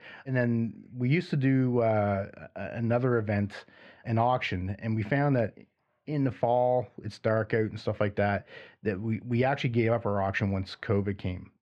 And then we used to do uh, another event, an auction, and we found that in the fall, it's dark out and stuff like that. That we we actually gave up our auction once covid came.